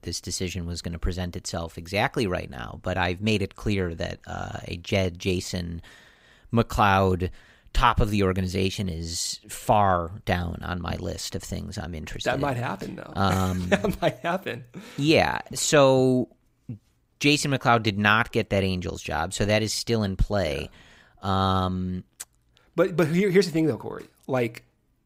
this decision was going to present itself exactly right now, but I've made it clear that uh, a Jed, Jason, McLeod, top of the organization, is far down on my list of things I'm interested that in. That might happen, though. Um, that might happen. Yeah. So Jason McLeod did not get that Angels job. So that is still in play. Yeah. Um, but but here, here's the thing, though, Corey. Like,